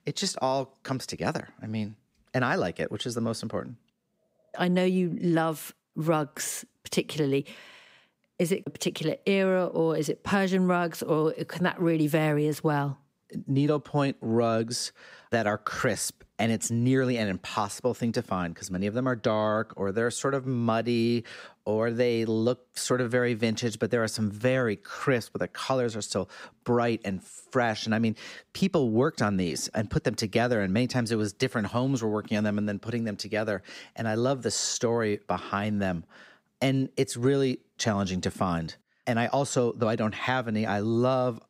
it just all comes together i mean and i like it which is the most important i know you love rugs particularly is it a particular era or is it persian rugs or can that really vary as well needlepoint rugs that are crisp and it's nearly an impossible thing to find because many of them are dark or they're sort of muddy or they look sort of very vintage but there are some very crisp where the colors are still bright and fresh and I mean people worked on these and put them together and many times it was different homes were working on them and then putting them together and I love the story behind them and it's really challenging to find and I also though I don't have any I love